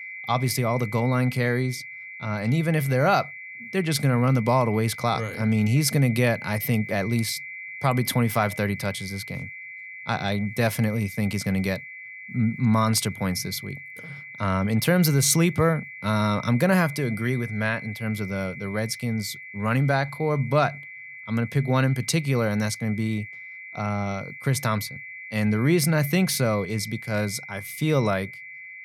obviously all the goal line carries. Uh, and even if they're up, they're just going to run the ball to waste clock. Right. I mean, he's going to get, I think, at least probably 25, 30 touches this game. I, I definitely think he's going to get monster points this week. Yeah. Um, in terms of the sleeper, uh, I'm going to have to agree with Matt in terms of the, the Redskins running back core, but I'm going to pick one in particular, and that's going to be uh, Chris Thompson. And the reason I think so is because I feel like